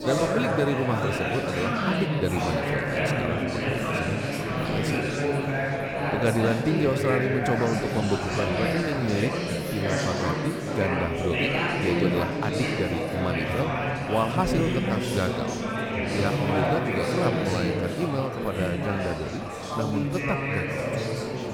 dan pemilik dari rumah tersebut adalah adik dari Manivel yang sekarang berdomisili di Malaysia. Pengadilan tinggi Australia mencoba untuk membekukan rekening milik Tilavagati Gandhavdori yaitu adalah adik dari Manivel, walhasil tetap gagal. Pihak penggugat juga kerap melayangkan email kepada Gang Dadori, namun tetap gagal juga.